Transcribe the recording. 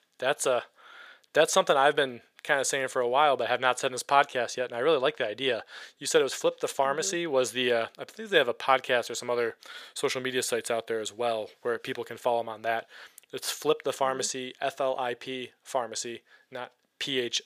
that's a that's something i've been kind of saying for a while but I have not said in this podcast yet and i really like the idea you said it was flip the pharmacy mm-hmm. was the uh, i think they have a podcast or some other social media sites out there as well where people can follow them on that it's flip the pharmacy mm-hmm. f-l-i-p pharmacy not